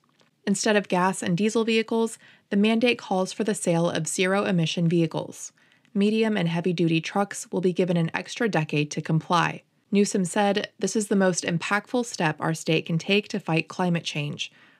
Instead of gas and diesel vehicles, the mandate calls for the sale of zero emission vehicles. Medium and heavy duty trucks will be given an extra decade to comply. Newsom said, This is the most impactful step our state can take to fight climate change.